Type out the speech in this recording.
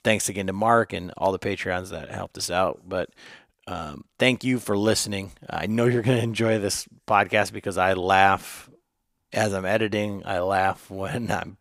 thanks again to Mark and all the Patreons that helped us out, but. Um, thank you for listening. I know you're going to enjoy this podcast because I laugh as I'm editing. I laugh when I'm